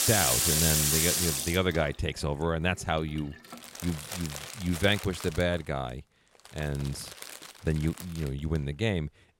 out, and then the, the, the other guy takes over, and that's how you you you've, you vanquish the bad guy, and then you you know you win the game.